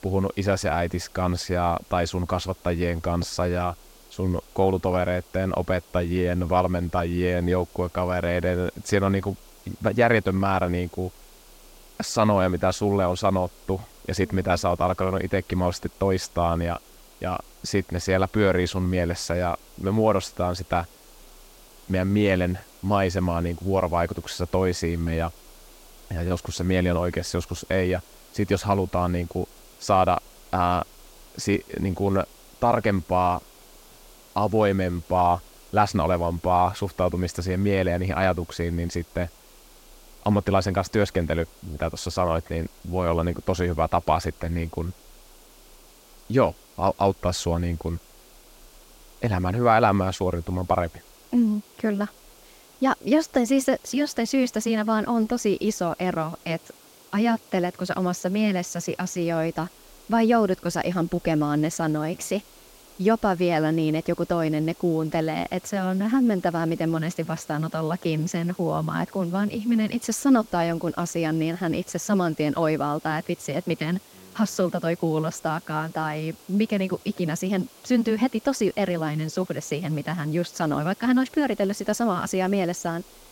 puhunut isäs ja äitis kanssa ja, tai sun kasvattajien kanssa ja sun koulutovereiden, opettajien, valmentajien, joukkuekavereiden. Et siellä on niin kuin järjetön määrä niin kuin sanoja, mitä sulle on sanottu, ja sitten mitä sä oot alkanut itsekin mahdollisesti toistaan, ja, ja sitten ne siellä pyörii sun mielessä, ja me muodostetaan sitä meidän mielen maisemaa niin kuin vuorovaikutuksessa toisiimme, ja, ja joskus se mieli on oikeassa, joskus ei, ja sitten jos halutaan niin kuin, saada ää, si, niin kuin, tarkempaa, avoimempaa, läsnäolevampaa suhtautumista siihen mieleen ja niihin ajatuksiin, niin sitten Ammattilaisen kanssa työskentely, mitä tuossa sanoit, niin voi olla niinku tosi hyvä tapa niinku, auttaa sinua niinku elämään hyvää elämää ja suoriutumaan parempi. Mm, kyllä. Ja jostain, siis, jostain syystä siinä vaan on tosi iso ero, että ajatteletko sä omassa mielessäsi asioita vai joudutko sä ihan pukemaan ne sanoiksi. Jopa vielä niin, että joku toinen ne kuuntelee. Et se on hämmentävää, miten monesti vastaanotollakin sen huomaa. että Kun vaan ihminen itse sanottaa jonkun asian, niin hän itse samantien oivaltaa, että vitsi, että miten hassulta toi kuulostaakaan. Tai mikä niinku ikinä siihen syntyy heti tosi erilainen suhde siihen, mitä hän just sanoi. Vaikka hän olisi pyöritellyt sitä samaa asiaa mielessään,